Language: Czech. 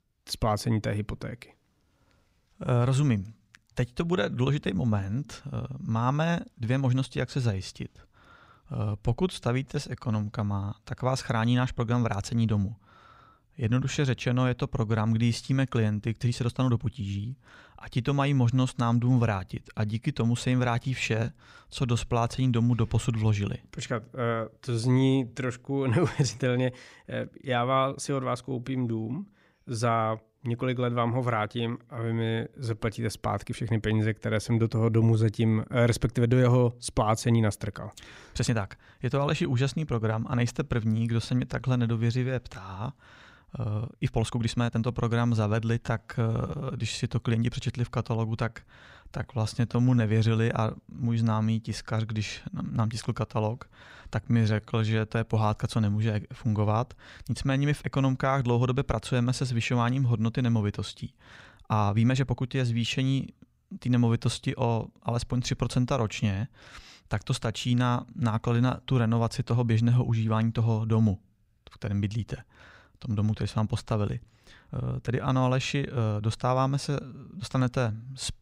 splácení té hypotéky? Rozumím. Teď to bude důležitý moment. Máme dvě možnosti, jak se zajistit. Pokud stavíte s ekonomkama, tak vás chrání náš program vrácení domů. Jednoduše řečeno, je to program, kdy jistíme klienty, kteří se dostanou do potíží, a ti to mají možnost nám dům vrátit. A díky tomu se jim vrátí vše, co do splácení domu do posud vložili. Počkat, to zní trošku neuvěřitelně. Já si od vás koupím dům, za několik let vám ho vrátím a vy mi zaplatíte zpátky všechny peníze, které jsem do toho domu zatím, respektive do jeho splácení nastrkal. Přesně tak. Je to ale ještě úžasný program a nejste první, kdo se mě takhle nedověřivě ptá. Uh, I v Polsku, když jsme tento program zavedli, tak uh, když si to klienti přečetli v katalogu, tak, tak vlastně tomu nevěřili a můj známý tiskař, když nám tiskl katalog, tak mi řekl, že to je pohádka, co nemůže fungovat. Nicméně my v ekonomkách dlouhodobě pracujeme se zvyšováním hodnoty nemovitostí. A víme, že pokud je zvýšení té nemovitosti o alespoň 3 ročně, tak to stačí na náklady na tu renovaci toho běžného užívání toho domu, v kterém bydlíte tom domu, který jsme vám postavili. Tedy ano, Aleši, dostáváme se, dostanete